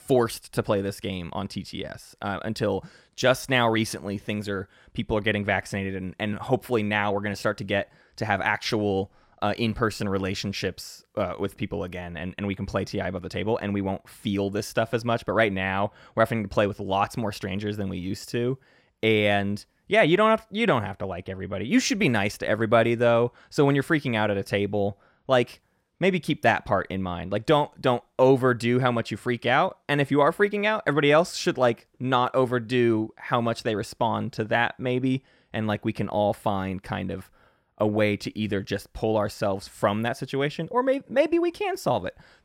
forced to play this game on TTS uh, until just now, recently. Things are people are getting vaccinated, and, and hopefully, now we're going to start to get to have actual uh, in person relationships uh, with people again. And, and we can play TI above the table, and we won't feel this stuff as much. But right now, we're having to play with lots more strangers than we used to. And yeah, you don't have, you don't have to like everybody. You should be nice to everybody, though. So when you're freaking out at a table, like, maybe keep that part in mind like don't don't overdo how much you freak out and if you are freaking out everybody else should like not overdo how much they respond to that maybe and like we can all find kind of a way to either just pull ourselves from that situation or maybe, maybe we can solve it